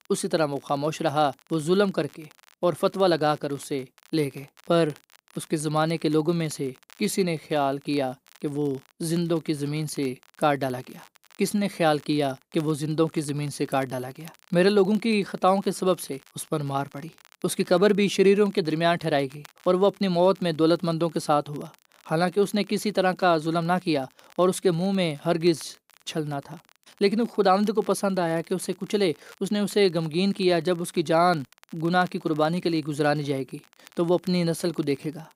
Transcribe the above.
اسی طرح وہ خاموش رہا وہ ظلم کر کے اور فتوا لگا کر اسے لے گئے پر اس کے زمانے کے لوگوں میں سے کسی نے خیال کیا کہ وہ زندوں کی زمین سے کاٹ ڈالا گیا کس نے خیال کیا کہ وہ زندوں کی زمین سے کاٹ ڈالا گیا میرے لوگوں کی خطاؤں کے سبب سے اس پر مار پڑی اس کی قبر بھی شریروں کے درمیان گی اور وہ اپنی موت میں دولت مندوں کے ساتھ ہوا حالانکہ اس نے کسی طرح کا ظلم نہ کیا اور اس کے موں میں ہرگز چھلنا تھا لیکن کو پسند آیا کہ اسے اسے کچلے اس اس نے اسے گمگین کیا جب اس کی جان گناہ کی قربانی کے لیے گزرانی جائے گی تو وہ اپنی نسل کو دیکھے گا